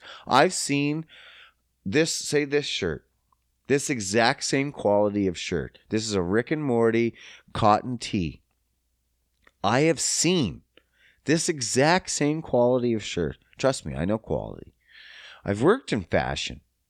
I've seen this, say, this shirt, this exact same quality of shirt. This is a Rick and Morty cotton tee. I have seen this exact same quality of shirt. Trust me, I know quality. I've worked in fashion.